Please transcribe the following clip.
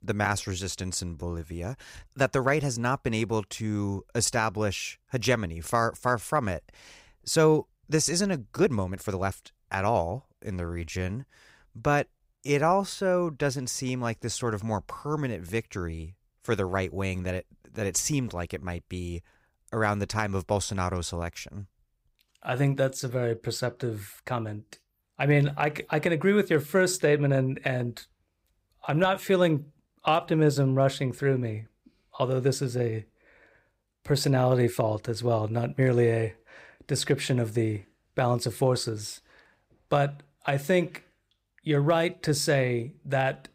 the mass resistance in Bolivia, that the right has not been able to establish hegemony far far from it. So this isn't a good moment for the left at all in the region, but it also doesn't seem like this sort of more permanent victory for the right wing that it that it seemed like it might be around the time of Bolsonaro's election. I think that's a very perceptive comment. I mean, I, I can agree with your first statement and and I'm not feeling optimism rushing through me, although this is a personality fault as well, not merely a description of the balance of forces, but I think you're right to say that